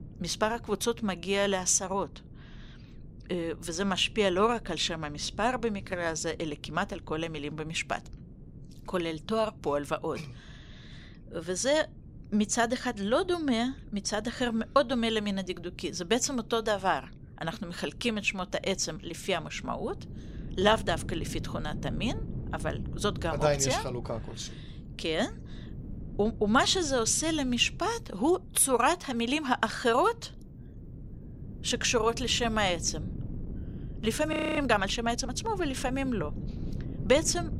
מספר הקבוצות מגיע לעשרות, וזה משפיע לא רק על שם המספר במקרה הזה, אלא כמעט על כל המילים במשפט. כולל תואר פועל ועוד. וזה מצד אחד לא דומה, מצד אחר מאוד דומה למין הדקדוקי. זה בעצם אותו דבר, אנחנו מחלקים את שמות העצם לפי המשמעות, לאו דווקא לפי תכונת המין, אבל זאת גם אופציה. עדיין מוציא. יש חלוקה כלשהי. כן. ו- ומה שזה עושה למשפט הוא צורת המילים האחרות שקשורות לשם העצם. לפעמים גם על שם העצם עצמו ולפעמים לא. בעצם